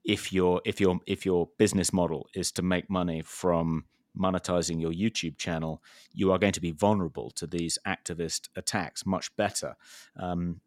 if your if your if your business model is to make money from Monetizing your YouTube channel, you are going to be vulnerable to these activist attacks much better um,